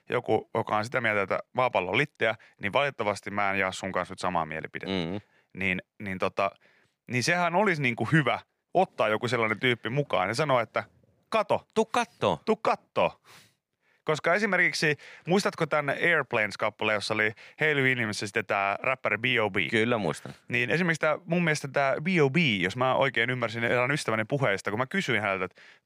joka on sitä mieltä, että vaapallo on litteä, niin valitettavasti mä en jaa sun kanssa nyt samaa mielipidettä. Mm-hmm. Niin, niin, tota, niin, sehän olisi niinku hyvä ottaa joku sellainen tyyppi mukaan ja sanoa, että kato. Tu katto. Tu katto. Koska esimerkiksi, muistatko tänne Airplanes-kappale, jossa oli Hailey Williams sitten tämä B.O.B.? Kyllä muistan. Niin esimerkiksi tää, mun mielestä tämä B.O.B., jos mä oikein ymmärsin erään ystäväni puheista, kun mä kysyin häneltä,